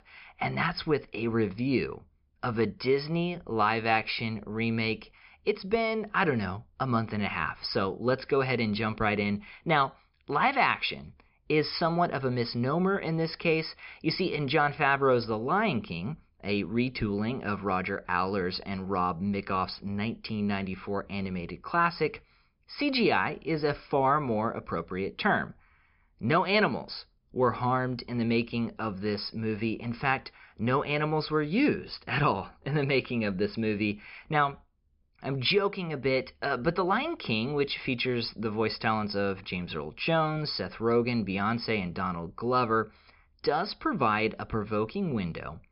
and that's with a review of a Disney live action remake. It's been, I don't know, a month and a half. So let's go ahead and jump right in. Now. Live action is somewhat of a misnomer in this case. You see, in John Favreau's *The Lion King*, a retooling of Roger Allers and Rob Mckoff's 1994 animated classic, CGI is a far more appropriate term. No animals were harmed in the making of this movie. In fact, no animals were used at all in the making of this movie. Now. I'm joking a bit, uh, but The Lion King, which features the voice talents of James Earl Jones, Seth Rogen, Beyonce, and Donald Glover, does provide a provoking window